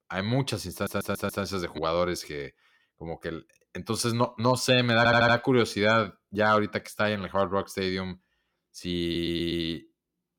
hay muchas instancias de jugadores que como que... Entonces, no, no sé, me da curiosidad ya ahorita que está ahí en el Hard Rock Stadium, si...